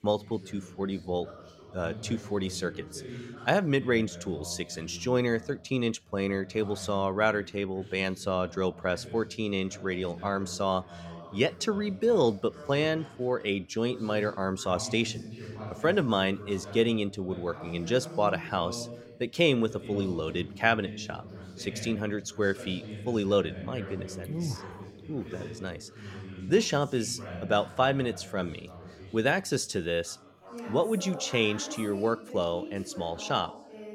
multiple 240 volt, uh, 240 circuits. I have mid range tools 6 inch joiner, 13 inch planer, table saw, router table, bandsaw, drill press, 14 inch radial arm saw. Yet to rebuild, but plan for a joint miter arm saw station. A friend of mine is getting into woodworking and just bought a house that came with a fully loaded cabinet shop 1600 square feet fully loaded my goodness that is ooh. ooh that is nice this shop is about 5 minutes from me with access to this what would you change to your workflow and small shop